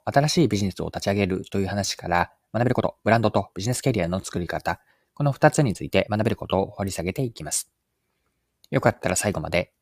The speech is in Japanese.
新しいビジネスを立ち上げるという話から学べること、ブランドとビジネスキャリアの作り方、この2つについて学べることを掘り下げていきます。よかったら最後まで